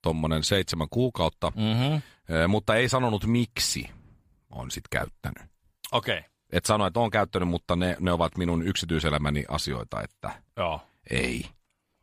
tuommoinen seitsemän kuukautta, mm-hmm. mutta ei sanonut, miksi on sitten käyttänyt. Okei. Okay. Et sanoit, että olen käyttänyt, mutta ne, ne ovat minun yksityiselämäni asioita, että joo. ei.